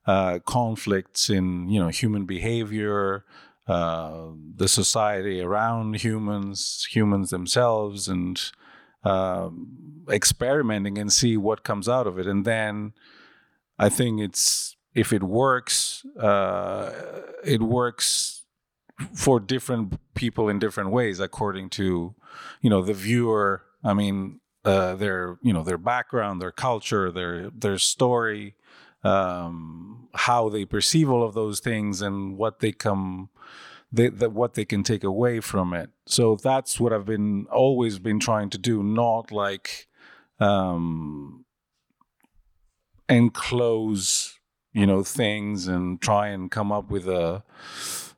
conflicts in you know human behavior, uh, the society around humans, humans themselves, and um, experimenting and see what comes out of it, and then I think it's if it works, uh, it works for different people in different ways according to you know the viewer i mean uh, their you know their background their culture their their story um how they perceive all of those things and what they come that they, the, what they can take away from it so that's what i've been always been trying to do not like um enclose you know things and try and come up with a